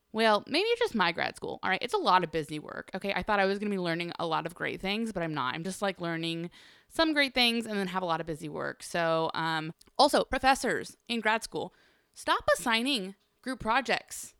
well maybe it's just my grad school all right it's a lot of busy work okay i thought i was going to be learning a lot of great things but i'm not i'm just like learning some great things and then have a lot of busy work so um, also professors in grad school stop assigning group projects